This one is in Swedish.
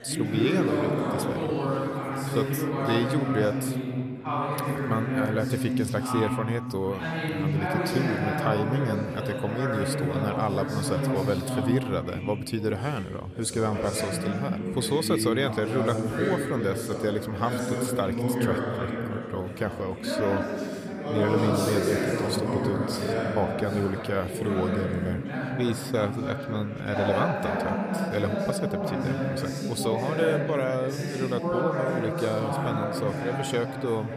slog igenom riktigt i Sverige. Så att det gjorde ju att... Att, man, eller att jag fick en slags erfarenhet och hade lite tur med tajmingen att jag kom in just då när alla på något sätt var väldigt förvirrade. Vad betyder det här nu då? Hur ska vi anpassa oss till det här? På så sätt så har det egentligen rullat på från dess att jag liksom haft ett starkt track record och kanske också mer eller mindre medvetet och stuckit ut hakan i olika frågor eller visa att man är relevant antar jag, att, eller hoppas jag att det betyder på något sätt. Och så har det bara rullat på med olika spännande saker. Jag har försökt att